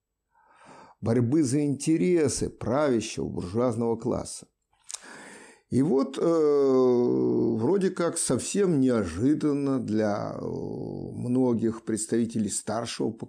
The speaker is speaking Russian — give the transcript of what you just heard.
борьбы за интересы правящего буржуазного класса. И вот вроде как совсем неожиданно для многих представителей старшего